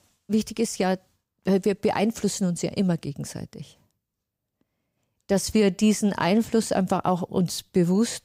wichtig ist ja wir beeinflussen uns ja immer gegenseitig, dass wir diesen Einfluss einfach auch uns bewusst